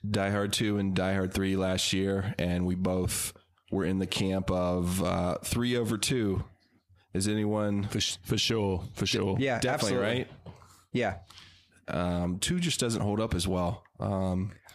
Die Hard two and Die Hard three last year, and we both were in the camp of uh, three over two. Is anyone for, sh- for sure? For sure, D- yeah, definitely. definitely right. Yeah, Um two just doesn't hold up as well. Um,